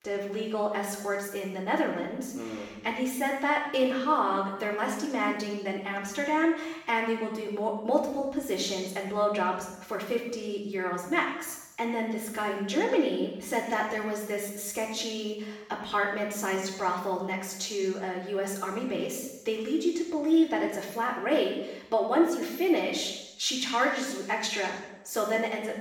legal escorts in the Netherlands. Mm. And he said that in Haag they're less demanding than Amsterdam, and they will do mo- multiple positions and blowjobs for fifty euros max. And then this guy in Germany said that there was this sketchy apartment-sized brothel next to a U.S. Army base. They lead you to believe that it's a flat rate, but once you finish, she charges you extra so then it ends up